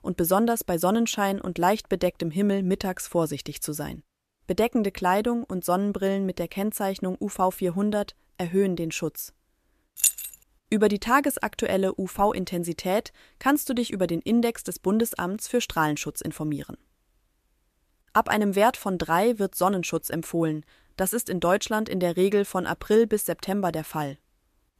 und besonders bei Sonnenschein und leicht bedecktem Himmel mittags vorsichtig zu sein. Bedeckende Kleidung und Sonnenbrillen mit der Kennzeichnung UV400 erhöhen den Schutz. Über die tagesaktuelle UV-Intensität kannst du dich über den Index des Bundesamts für Strahlenschutz informieren. Ab einem Wert von drei wird Sonnenschutz empfohlen. Das ist in Deutschland in der Regel von April bis September der Fall.